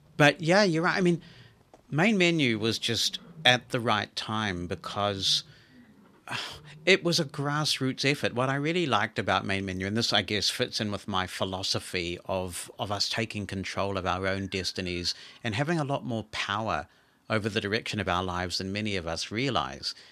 But yeah, you're right. I mean main menu was just at the right time because oh, it was a grassroots effort what i really liked about main menu and this i guess fits in with my philosophy of, of us taking control of our own destinies and having a lot more power over the direction of our lives than many of us realise